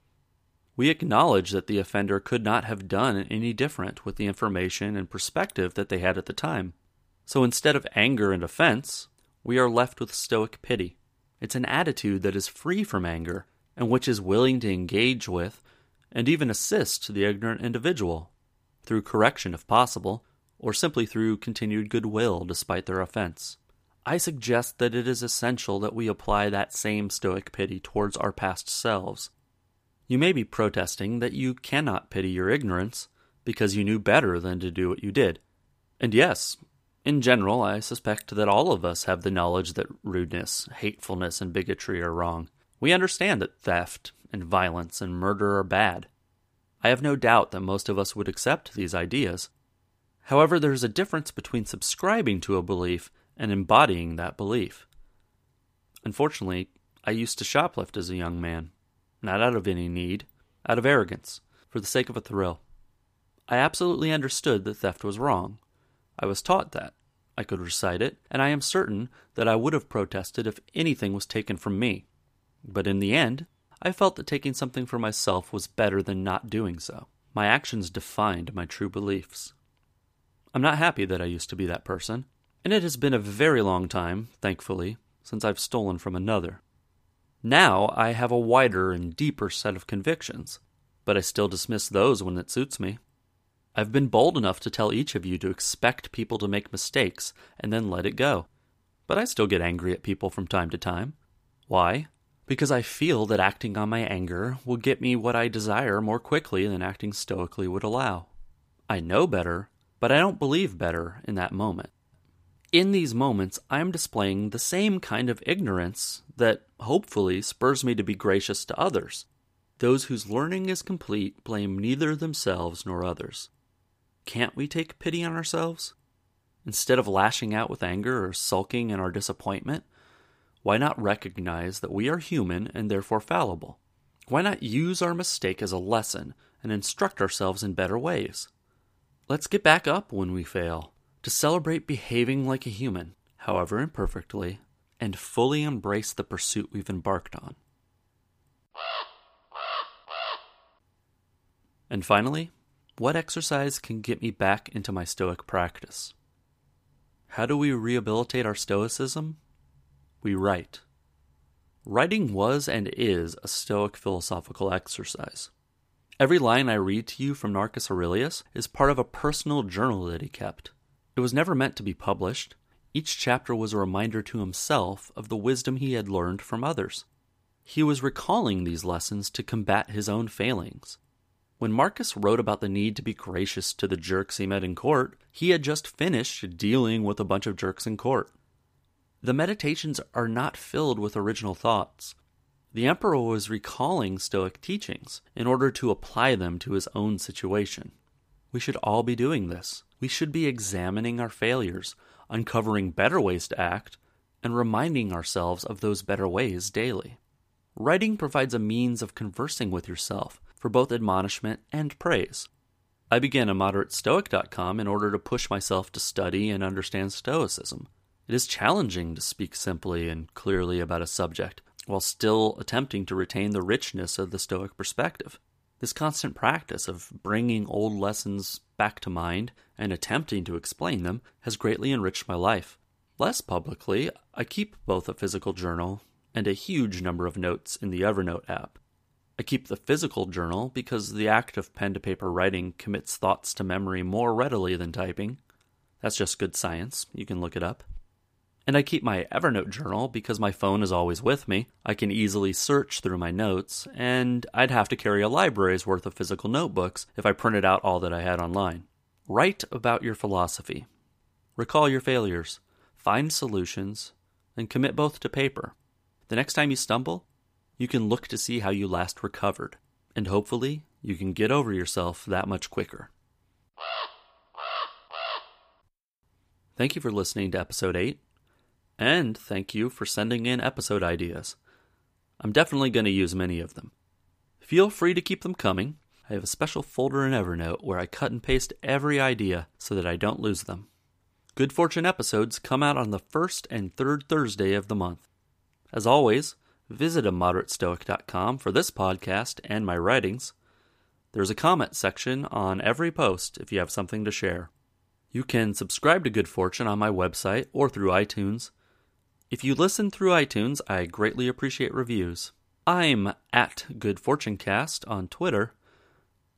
We acknowledge that the offender could not have done any different with the information and perspective that they had at the time. So instead of anger and offense, we are left with stoic pity. It's an attitude that is free from anger and which is willing to engage with and even assist the ignorant individual through correction if possible or simply through continued goodwill despite their offense. I suggest that it is essential that we apply that same stoic pity towards our past selves. You may be protesting that you cannot pity your ignorance because you knew better than to do what you did. And yes, in general, I suspect that all of us have the knowledge that rudeness, hatefulness, and bigotry are wrong. We understand that theft and violence and murder are bad. I have no doubt that most of us would accept these ideas. However, there is a difference between subscribing to a belief and embodying that belief. Unfortunately, I used to shoplift as a young man. Not out of any need, out of arrogance, for the sake of a thrill. I absolutely understood that theft was wrong. I was taught that. I could recite it, and I am certain that I would have protested if anything was taken from me. But in the end, I felt that taking something for myself was better than not doing so. My actions defined my true beliefs. I am not happy that I used to be that person, and it has been a very long time, thankfully, since I have stolen from another. Now I have a wider and deeper set of convictions, but I still dismiss those when it suits me. I've been bold enough to tell each of you to expect people to make mistakes and then let it go, but I still get angry at people from time to time. Why? Because I feel that acting on my anger will get me what I desire more quickly than acting stoically would allow. I know better, but I don't believe better in that moment. In these moments, I am displaying the same kind of ignorance that hopefully spurs me to be gracious to others. Those whose learning is complete blame neither themselves nor others. Can't we take pity on ourselves? Instead of lashing out with anger or sulking in our disappointment, why not recognize that we are human and therefore fallible? Why not use our mistake as a lesson and instruct ourselves in better ways? Let's get back up when we fail. To celebrate behaving like a human, however imperfectly, and fully embrace the pursuit we've embarked on.. And finally, what exercise can get me back into my stoic practice? How do we rehabilitate our stoicism? We write. Writing was and is a stoic philosophical exercise. Every line I read to you from Narcus Aurelius is part of a personal journal that he kept. It was never meant to be published. Each chapter was a reminder to himself of the wisdom he had learned from others. He was recalling these lessons to combat his own failings. When Marcus wrote about the need to be gracious to the jerks he met in court, he had just finished dealing with a bunch of jerks in court. The meditations are not filled with original thoughts. The emperor was recalling Stoic teachings in order to apply them to his own situation. We should all be doing this. We should be examining our failures, uncovering better ways to act, and reminding ourselves of those better ways daily. Writing provides a means of conversing with yourself for both admonishment and praise. I began a moderate stoic.com in order to push myself to study and understand stoicism. It is challenging to speak simply and clearly about a subject while still attempting to retain the richness of the stoic perspective. This constant practice of bringing old lessons back to mind and attempting to explain them has greatly enriched my life. Less publicly, I keep both a physical journal and a huge number of notes in the Evernote app. I keep the physical journal because the act of pen to paper writing commits thoughts to memory more readily than typing. That's just good science. You can look it up. And I keep my Evernote journal because my phone is always with me. I can easily search through my notes, and I'd have to carry a library's worth of physical notebooks if I printed out all that I had online. Write about your philosophy. Recall your failures. Find solutions. And commit both to paper. The next time you stumble, you can look to see how you last recovered. And hopefully, you can get over yourself that much quicker. Thank you for listening to Episode 8. And thank you for sending in episode ideas. I'm definitely going to use many of them. Feel free to keep them coming. I have a special folder in Evernote where I cut and paste every idea so that I don't lose them. Good Fortune episodes come out on the 1st and 3rd Thursday of the month. As always, visit amoderatestoic.com for this podcast and my writings. There's a comment section on every post if you have something to share. You can subscribe to Good Fortune on my website or through iTunes. If you listen through iTunes, I greatly appreciate reviews. I'm at GoodFortuneCast on Twitter,